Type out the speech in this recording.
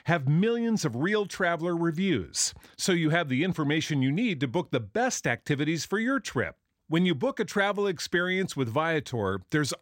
have millions of real traveler reviews, so you have the information you need to book the best activities for your trip. When you book a travel experience with Viator, there's